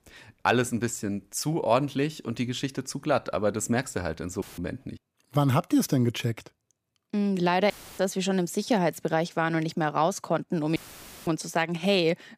alles ein bisschen zu ordentlich und die Geschichte zu glatt. Aber das merkst du halt in so einem Moment nicht. Wann habt ihr es denn gecheckt? Leider als wir schon im Sicherheitsbereich waren und nicht mehr raus konnten, um ihn und zu sagen, hey,